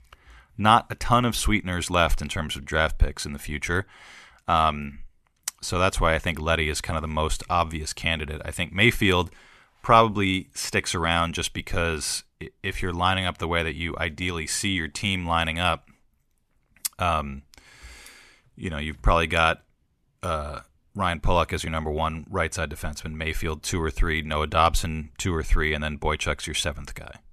not a ton of sweeteners left in terms of draft picks in the future. Um, so, that's why I think Letty is kind of the most obvious candidate. I think Mayfield probably sticks around just because. If you're lining up the way that you ideally see your team lining up, um, you know you've probably got uh, Ryan Pollock as your number one right side defenseman. Mayfield two or three, Noah Dobson two or three, and then Boychuk's your seventh guy.